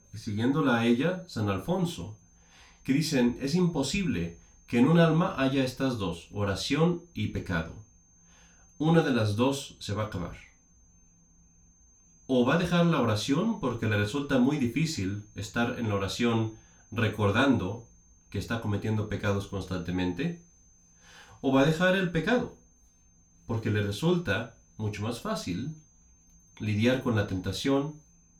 y siguiéndola a ella, San Alfonso, que dicen, es imposible que en un alma haya estas dos, oración y pecado. Una de las dos se va a acabar. O va a dejar la oración porque le resulta muy difícil estar en la oración recordando que está cometiendo pecados constantemente, o va a dejar el pecado. Porque le resulta mucho más fácil lidiar con la tentación